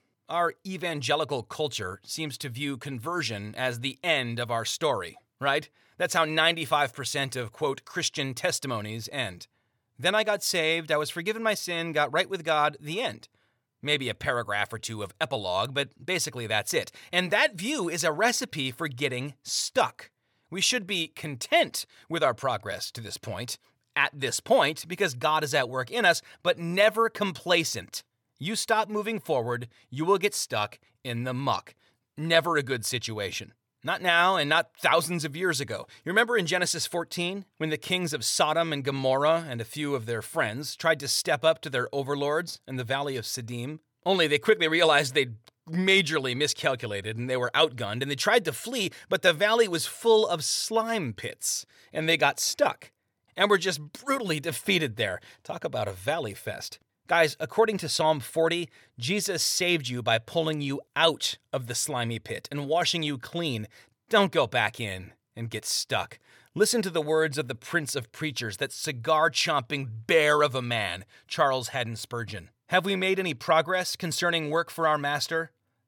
Our evangelical culture seems to view conversion as the end of our story, right? That's how 95% of quote Christian testimonies end. Then I got saved, I was forgiven my sin, got right with God, the end. Maybe a paragraph or two of epilogue, but basically that's it. And that view is a recipe for getting stuck. We should be content with our progress to this point, at this point, because God is at work in us, but never complacent. You stop moving forward, you will get stuck in the muck. Never a good situation. Not now and not thousands of years ago. You remember in Genesis 14 when the kings of Sodom and Gomorrah and a few of their friends tried to step up to their overlords in the Valley of Siddim, only they quickly realized they'd majorly miscalculated and they were outgunned and they tried to flee, but the valley was full of slime pits and they got stuck and were just brutally defeated there. Talk about a valley fest. Guys, according to Psalm 40, Jesus saved you by pulling you out of the slimy pit and washing you clean. Don't go back in and get stuck. Listen to the words of the prince of preachers, that cigar chomping bear of a man, Charles Haddon Spurgeon. Have we made any progress concerning work for our master?